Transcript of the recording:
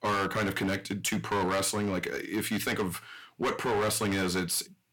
are kind of connected to pro wrestling. Like if you think of what pro wrestling is, it's